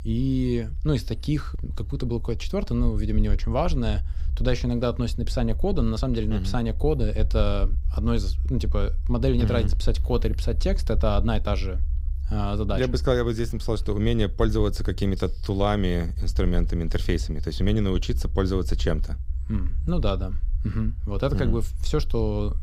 И ну, из таких, как будто было какое-то четвертое, ну, видимо, не очень важное, туда еще иногда относится написание кода, но на самом деле написание mm-hmm. кода это одно из. Ну, типа, модель не тратится писать код или писать текст, это одна и та же а, задача. Я бы сказал, я бы здесь написал, что умение пользоваться какими-то тулами, инструментами, интерфейсами. То есть умение научиться пользоваться чем-то. Mm-hmm. Ну да, да. Mm-hmm. Вот это mm-hmm. как бы все, что